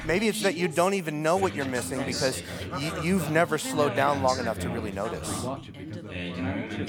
Maybe it's that you don't even know what you're missing because you've never slowed down long enough to really notice.